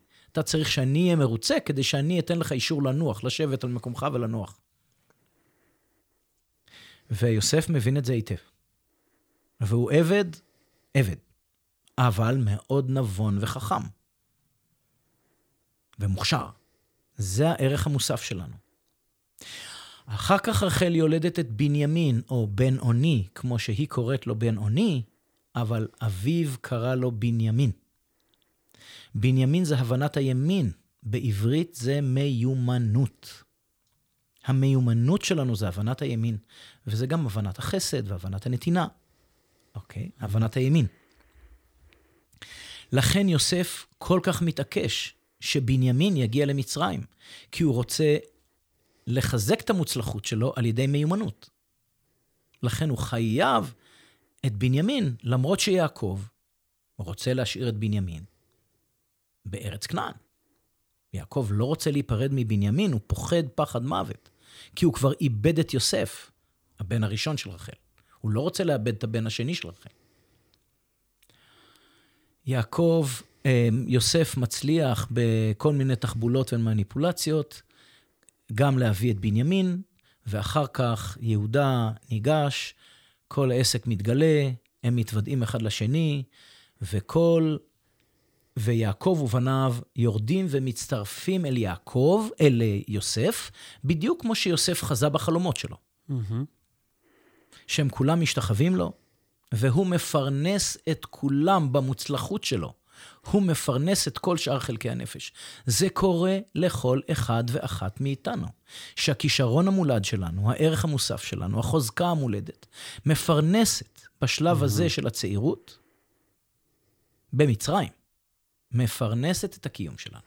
צריך שאני אהיה מרוצה כדי שאני אתן לך אישור לנוח, לשבת על מקומך ולנוח. ויוסף מבין את זה היטב. והוא עבד, עבד, אבל מאוד נבון וחכם. ומוכשר. זה הערך המוסף שלנו. אחר כך רחל יולדת את בנימין, או בן אוני, כמו שהיא קוראת לו בן אוני, אבל אביו קרא לו בנימין. בנימין זה הבנת הימין, בעברית זה מיומנות. המיומנות שלנו זה הבנת הימין, וזה גם הבנת החסד והבנת הנתינה, אוקיי? הבנת הימין. לכן יוסף כל כך מתעקש שבנימין יגיע למצרים, כי הוא רוצה לחזק את המוצלחות שלו על ידי מיומנות. לכן הוא חייב... את בנימין, למרות שיעקב רוצה להשאיר את בנימין בארץ כנען. יעקב לא רוצה להיפרד מבנימין, הוא פוחד פחד מוות, כי הוא כבר איבד את יוסף, הבן הראשון של רחל. הוא לא רוצה לאבד את הבן השני של רחל. יעקב, יוסף מצליח בכל מיני תחבולות ומניפולציות, גם להביא את בנימין, ואחר כך יהודה ניגש. כל העסק מתגלה, הם מתוודעים אחד לשני, וכל... ויעקב ובניו יורדים ומצטרפים אל יעקב, אל יוסף, בדיוק כמו שיוסף חזה בחלומות שלו. שהם כולם משתחווים לו, והוא מפרנס את כולם במוצלחות שלו. הוא מפרנס את כל שאר חלקי הנפש. זה קורה לכל אחד ואחת מאיתנו, שהכישרון המולד שלנו, הערך המוסף שלנו, החוזקה המולדת, מפרנסת בשלב הזה של הצעירות במצרים, מפרנסת את הקיום